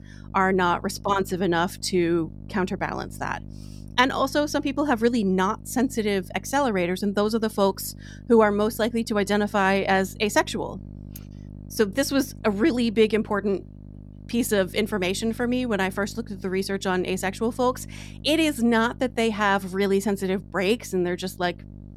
are not responsive enough to counterbalance that. And also, some people have really not sensitive accelerators, and those are the folks who are most likely to identify as asexual. So, this was a really big, important piece of information for me when I first looked at the research on asexual folks. It is not that they have really sensitive breaks and they're just like